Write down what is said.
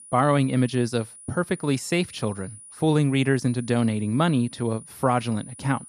borrowing images of perfectly safe children, fooling readers into donating money to a fraudulent account.